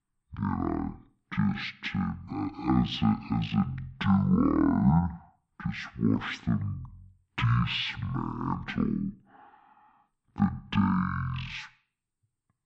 you know, just to, as a, as a duo, just watch them dismantle the D's